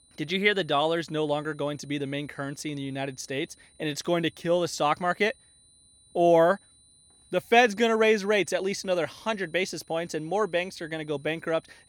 did you hear the dollar's no longer going to be the main currency in the United States and it's going to kill the stock market? Or,. The Fed's gonna raise rates at least another 100 basis points, and more banks are gonna go bankrupt,